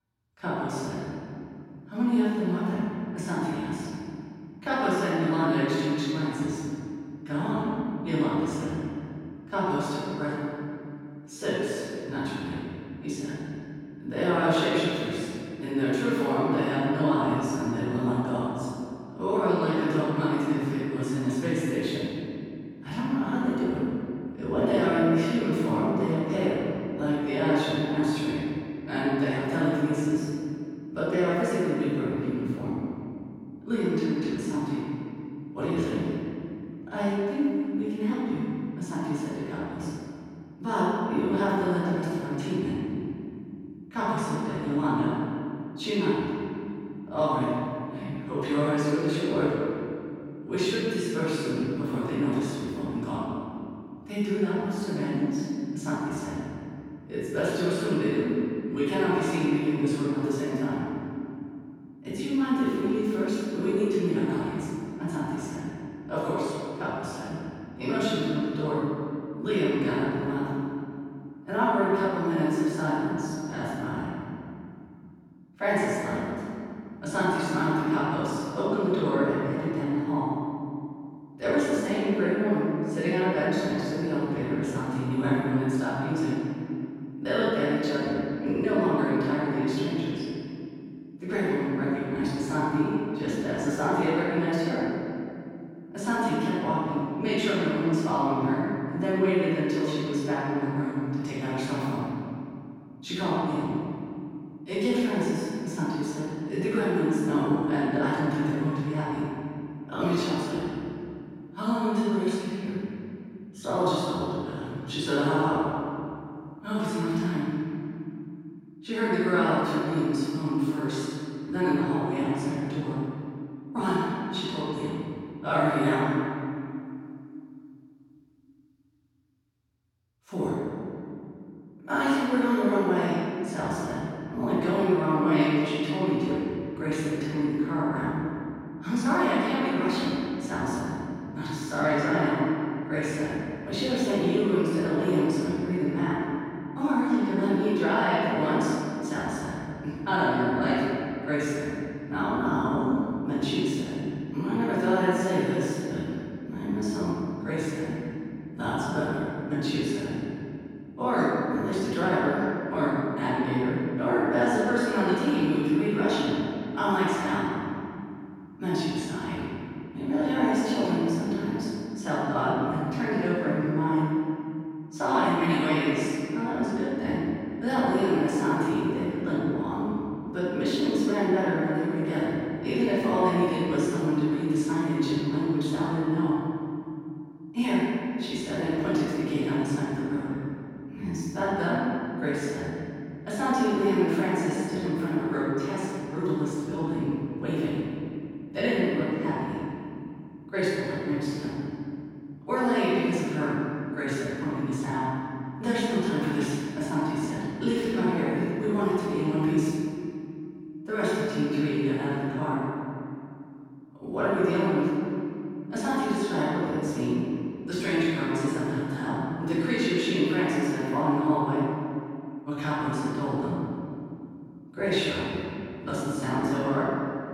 Kapos said. How many of them are there? Asanti asked. Kapos and Yolanda exchanged glances. Go on, Yolanda said. Kapos took a breath. Six, naturally. He said, "They are shapeshifters. In their true form, they have no eyes and they run like dogs, or like a dog might if it was in a space station. I don't know how they do it. When they are in human form, they are pale, like the ash in an ashtray, and they have telekinesis. But they are physically weaker in human form." Liam turned to Asante. "What do you think?" "I think we can help you," Asante said to Capos. "But you have to let the rest of our team in." Kapos looked at Yolanda. She nodded. All right. I hope you are as good as your word. We should disperse soon before they notice we've all been gone. They do that much surveillance? Asante said. It's best to assume they do. We cannot be seen leaving this room at the same time. Do you mind if we leave first? We need to meet our colleagues, Asante said. Of course, Kapos said. He motioned toward the door. Liam got up and laughed. An awkward couple minutes of silence passed by. Francis left. Asanti smiled at Capos, opened the door and headed down the hall. There was the same gray woman sitting on a bench next to the elevator Asante knew everyone had stopped using. They looked at each other, no longer entirely as strangers. The gray woman recognized Asante just as Asante had recognized her. Asante kept walking, made sure no one was following her, and then waited until she was back in her room to take out her cell phone. She called Liam. Get Francis, Asante said. The gremlins know, and I don't think they're going to be happy. I'll meet you outside. How long until the rest get here? Sal just called. Uh, she said a half hour. I hope it's enough time. She heard the growl through Liam's phone first, then in the hallway outside her door. Run, she told Liam. I already am. Four. I think we're going the wrong way, Sal said. I'm only going the wrong way because you told me to, Grace said, turning the car around. I'm sorry I can't read Russian, Sal said. Not as sorry as I am, Grace said. We should have sent you instead of Liam so I could read the map. Or you could let me drive for once, Sal said. Not on your life, Grace said. No, no, Menchu said i never thought i'd say this but i miss him grace said that's better manchu said or at least a driver or navigator or as a person on the team who can read russian unlike sal manchu sighed we really are his children sometimes sal thought and turned it over in her mind saw in many ways how well, that was a good thing without liam and asante they could limp along but missions ran better when they were together even if all they needed was someone to read the signage in a language Sal didn't know Here she said and pointed to the gate on the side of the road Is that them Grace said Asante Liam and Francis stood in front of a grotesque brutalist building waving They didn't look happy Grace pulled up next to them We're late because of her Grace said pointing to Sal There's no time for this Asante said leave the car here we want it to be in one piece the rest of Team 3 got out of the car. What are we dealing with? Asante described what they had seen the strange occurrences at the hotel, the creatures she and Francis had fought in the hallway, what Capos had told them. Grace shrugged. Doesn't sound so hard.